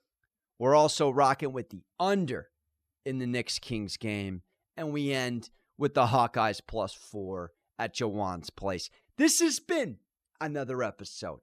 We're also rocking with the under in the Knicks Kings game. And we end with the Hawkeyes plus four at Jawan's place. This has been another